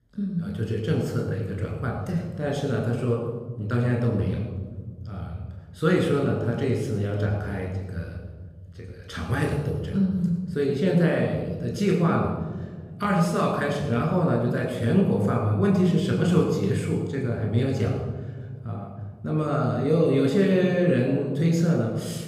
、啊，嗯就是政策的一个转换。对。但是呢，他说你到现在都没有。啊，所以说呢，他这一次呢要展开这个这个场外的斗争、嗯，所以现在的计划呢，二十四号开始，然后呢就在全国范围。问题是什么时候结束？这个还没有讲啊。那么有有些人推测呢